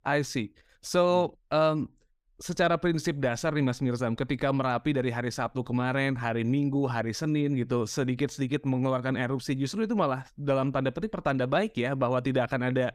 I see. So, um, secara prinsip dasar nih Mas Mirzam ketika merapi dari hari Sabtu kemarin hari Minggu hari Senin gitu sedikit-sedikit mengeluarkan erupsi justru itu malah dalam tanda petik pertanda baik ya bahwa tidak akan ada